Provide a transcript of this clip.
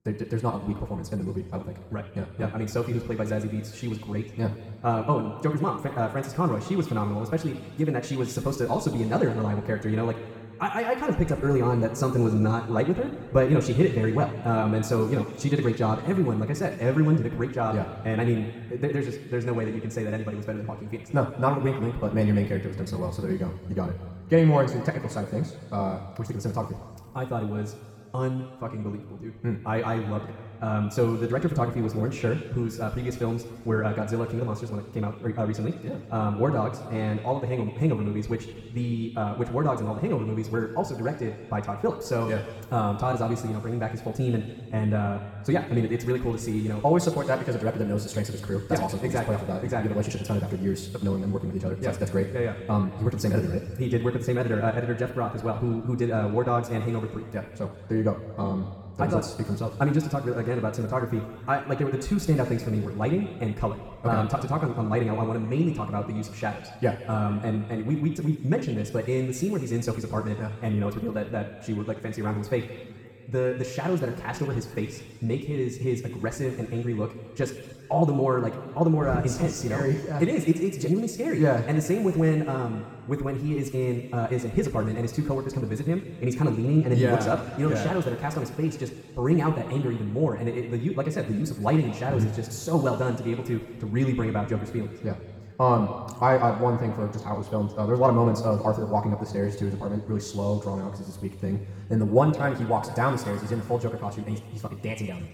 they're, they're, there's not a weak performance in the movie. I don't think. Right. Yeah. Yeah. Um, I mean, Sophie, who's played by Zazie Beats, she was great. Yeah. Um, oh, and Joker's mom, Fa- uh, Frances Conroy, she was phenomenal. Especially given that she was supposed to also be another unreliable character. You know, like I, I I kind of picked up early on that something was not right with her. But you know, she hit it very well. Um, and so you know, she did a great job. Everyone, like I said, everyone did a great job. Yeah. And I mean there, there's just there's no way that you can say that anybody was better than Joaquin Phoenix though. No not a wink link, but man, your main character was done so well. so there you go. you got it. Getting more into the technical side of things, uh, what do you think of the cinematography? I thought it was unfucking believable dude. Mm. I, I loved it. Um, so the director of photography was Lawrence Schur, whose, uh, previous films were, uh, Godzilla, King of the Monsters, the one that came out re- uh, recently. Yeah. Um, War Dogs and all of the hango- Hangover movies, which the, uh, which War Dogs and all the Hangover movies were also directed by Todd Phillips. So, yeah. um, Todd is obviously, you know, bringing back his full team and, and, uh so yeah i mean it, it's really cool to see you know always support that because a director that knows the strengths of his crew that's yeah, awesome exactly I mean, you play off of that exactly you, you have a relationship that's founded after years of knowing and working with each other so yeah that's, that's great yeah yeah um, he worked with the same editor right he did work with the same editor uh, editor jeff groth as well who who did uh, war dogs and hangover three yeah so there you go um, the I results thought, speak for themselves i mean just to talk re- again about cinematography i like there were the two standout things for me were lighting and color Okay. Um, to, to talk on, on lighting, I, I want to mainly talk about the use of shadows. Yeah. Um, and and we've, we t- we mentioned this, but in the scene where he's in Sophie's apartment, yeah. and you know it's revealed that that she would like the fantasy around her was fake. The the shadows that are cast over his face make his his aggressive and angry look just all the more like all the more uh, intense, so you know, yeah. it is, it's, it's genuinely scary. Yeah. And the same with when, um, with when he is in, uh, is in his apartment and his two coworkers come to visit him and he's kind of leaning and then yeah. he looks up, you know, yeah. the shadows that are cast on his face just bring out that anger even more. And it, it, the, u- like I said, the use of lighting and shadows mm-hmm. is just so well done to be able to, to really bring about Joker's feelings. Yeah. Um, I have one thing for just how it was filmed. Uh, there was a lot of moments of Arthur walking up the stairs to his apartment, really slow drawn out. Cause he's this weak thing. And the one time he walks down the stairs, he's in the full Joker costume and he's, he's fucking dancing down them.